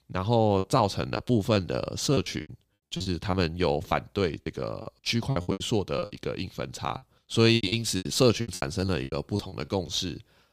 然后造成了部分的社群，就是他们有反对这个区块回缩的一个硬分差。所以因此社群产生了一个不同的共识